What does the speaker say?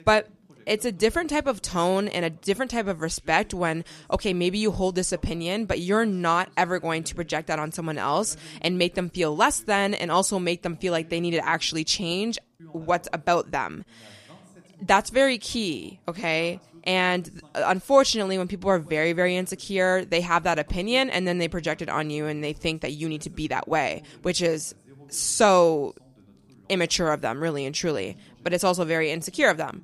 But it's a different type of tone and a different type of respect when, okay, maybe you hold this opinion, but you're not ever going to project that on someone else and make them feel less than and also make them feel like they need to actually change what's about them. That's very key, okay? And unfortunately, when people are very, very insecure, they have that opinion and then they project it on you and they think that you need to be that way, which is so immature of them, really and truly. But it's also very insecure of them.